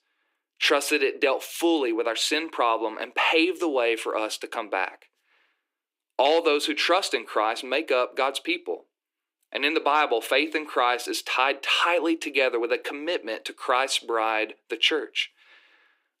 trust that it dealt fully with our sin problem and paved the way for us to come back. All those who trust in Christ make up God's people. And in the Bible, faith in Christ is tied tightly together with a commitment to Christ's bride, the church.